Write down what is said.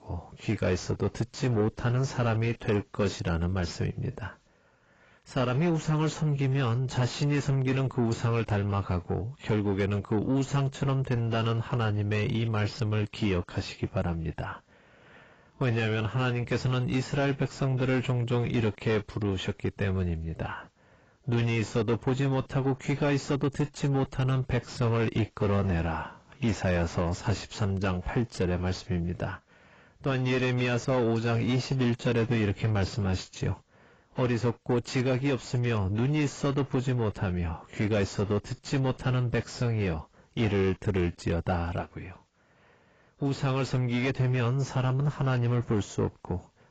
귀가 있어도 듣지 못하는 사람이 될 것이라는 말씀입니다. 사람이 우상을 섬기면 자신이 섬기는 그 우상을 닮아가고 결국에는 그 우상처럼 된다는 하나님의 이 말씀을 기억하시기 바랍니다. 왜냐하면 하나님께서는 이스라엘 백성들을 종종 이렇게 부르셨기 때문입니다. 눈이 있어도 보지 못하고 귀가 있어도 듣지 못하는 백성을 이끌어내라. 이사야서 43장 8절의 말씀입니다. 또한 예레미야서 5장 21절에도 이렇게 말씀하시지요. 어리석고 지각이 없으며 눈이 있어도 보지 못하며 귀가 있어도 듣지 못하는 백성이여 이를 들을지어다라고요. 우상을 섬기게 되면 사람은 하나님을 볼수 없고